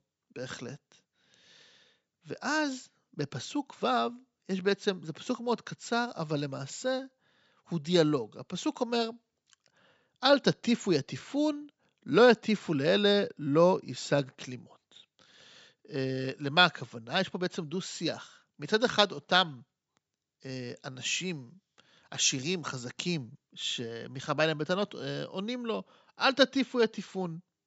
בהחלט. ואז, בפסוק ו, יש בעצם, זה פסוק מאוד קצר, אבל למעשה הוא דיאלוג. הפסוק אומר, אל תטיפו יטיפון, לא יטיפו לאלה, לא יישג כלימות. Uh, למה הכוונה? יש פה בעצם דו-שיח. מצד אחד, אותם uh, אנשים עשירים, חזקים, שמיכה בא אליהם בטענות, uh, עונים לו, אל תטיפו יטיפון.